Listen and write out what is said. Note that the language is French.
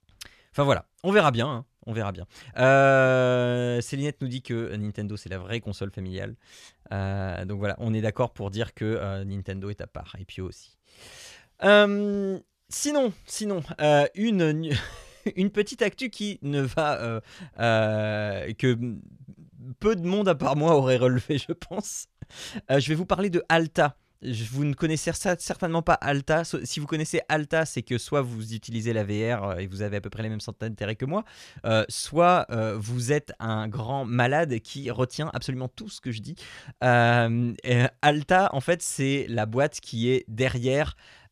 Enfin voilà, on verra bien. Hein. On verra bien. Euh, Célinette nous dit que Nintendo c'est la vraie console familiale, euh, donc voilà, on est d'accord pour dire que euh, Nintendo est à part. Et puis aussi. Euh, sinon, sinon, euh, une une petite actu qui ne va euh, euh, que peu de monde à part moi aurait relevé, je pense. Euh, je vais vous parler de Alta. Vous ne connaissez certainement pas Alta. Si vous connaissez Alta, c'est que soit vous utilisez la VR et vous avez à peu près les mêmes centaines d'intérêts que moi, euh, soit euh, vous êtes un grand malade qui retient absolument tout ce que je dis. Euh, Alta, en fait, c'est la boîte qui est derrière,